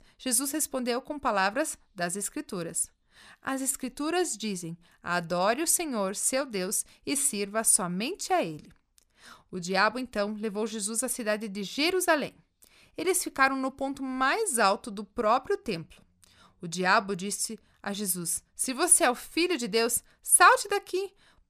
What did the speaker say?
Jesus respondeu com palavras das Escrituras. As Escrituras dizem: adore o Senhor, seu Deus, e sirva somente a Ele. O diabo então levou Jesus à cidade de Jerusalém. Eles ficaram no ponto mais alto do próprio templo. O diabo disse a Jesus: Se você é o filho de Deus, salte daqui,